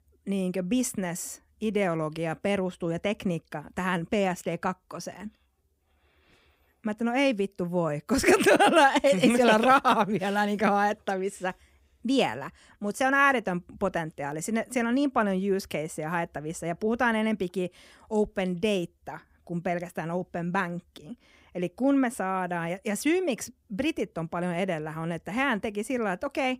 niinkö ideologia perustuu ja tekniikka tähän psd 2 Mä että no, ei vittu voi, koska tuolla ei, ei siellä rahaa vielä niin haettavissa. Vielä. Mutta se on ääretön potentiaali. Sinne, siellä on niin paljon use caseja haettavissa. Ja puhutaan enempikin open data kuin pelkästään open banking. Eli kun me saadaan, ja, ja syy miksi britit on paljon edellä on, että hän teki sillä tavalla, että okei,